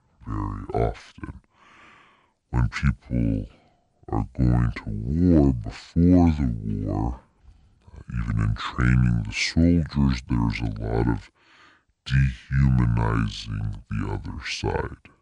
very often. When people are going to war before the war, even in training the soldiers, there's a lot of dehumanizing the other side.